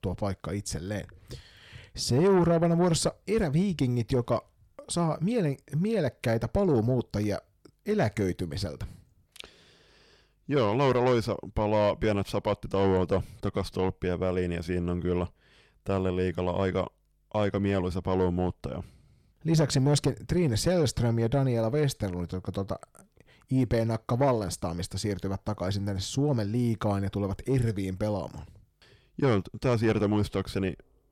tuo paikka itselleen. Seuraavana vuorossa erä viikingit, joka saa mielen, mielekkäitä paluumuuttajia eläköitymiseltä. Joo, Laura Loisa palaa pienet sapattitauolta takastolppien väliin, ja siinä on kyllä tälle liikalla aika, aika mieluisa paluumuuttaja. Lisäksi myöskin Trine Selström ja Daniela Westerlund, jotka tuota IP näkka siirtyvät takaisin tänne Suomen liikaan ja tulevat Erviin pelaamaan. Joo, tämä siirto muistaakseni